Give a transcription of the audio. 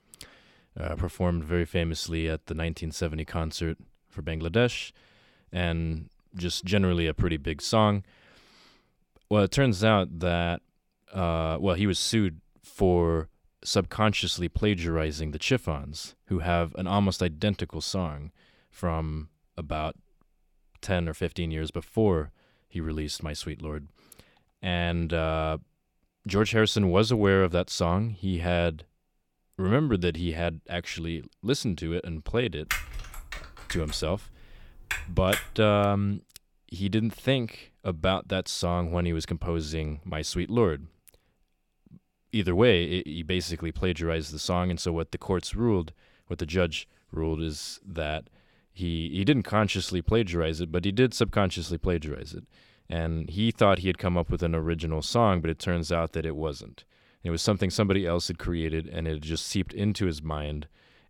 uh, performed very famously at the 1970 concert for Bangladesh, and just generally a pretty big song. Well, it turns out that. Uh, well, he was sued for subconsciously plagiarizing the Chiffons, who have an almost identical song from about 10 or 15 years before he released My Sweet Lord. And uh, George Harrison was aware of that song. He had remembered that he had actually listened to it and played it to himself, but um, he didn't think about that song when he was composing My Sweet Lord. Either way, it, he basically plagiarized the song. And so, what the courts ruled, what the judge ruled, is that he, he didn't consciously plagiarize it, but he did subconsciously plagiarize it. And he thought he had come up with an original song, but it turns out that it wasn't. And it was something somebody else had created, and it had just seeped into his mind.